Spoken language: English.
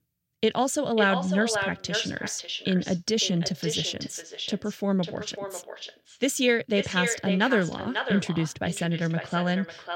It also allowed nurse practitioners in addition to physicians to perform abortions. This year, they passed another law introduced by Senator McClellan